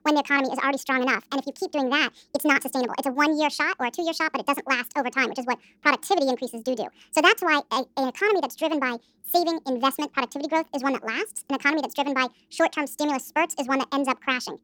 when the economy is already strong enough and if you keep doing that it's not sustainable it's a one year shot or a two year shot but it doesn't last over time which is what productivity increases do do so that's why a, a, an economy that's driven by Saving investment productivity growth is one that lasts. An economy that's driven by short term stimulus spurts is one that ends up crashing.